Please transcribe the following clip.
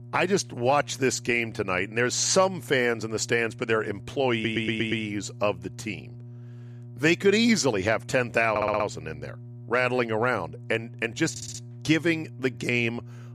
I just watched this game tonight and there's some fans in the stands, but they're employees of the team. They could easily have 10,000 in there rattling around and and just giving the game